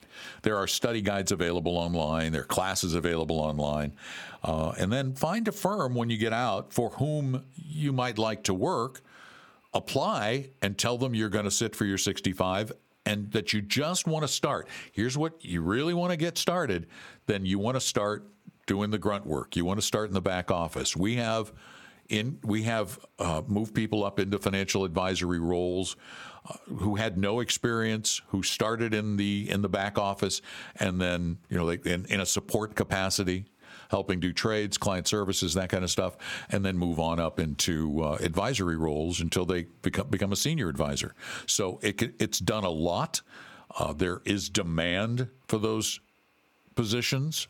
There are study guides available online. There are classes available online, uh, and then find a firm when you get out for whom you might like to work. Apply and tell them you're going to sit for your 65, and that you just want to start. Here's what you really want to get started. Then you want to start doing the grunt work. You want to start in the back office. We have in we have uh, move people up into financial advisory roles. Who had no experience? Who started in the in the back office, and then you know, they, in in a support capacity, helping do trades, client services, that kind of stuff, and then move on up into uh, advisory roles until they become become a senior advisor. So it it's done a lot. Uh, there is demand for those positions